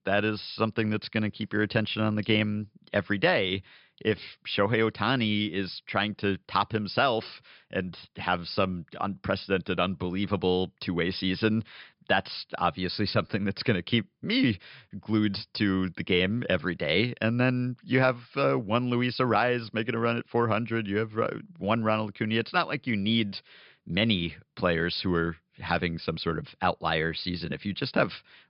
That is something that's going to keep your attention on the game every day. If Shohei Otani is trying to top himself and have some unprecedented, unbelievable two way season, that's obviously something that's going to keep me glued to the game every day. And then you have uh, one Luisa Rise making a run at 400, you have uh, one Ronald Cunha. It's not like you need many players who are having some sort of outlier season if you just have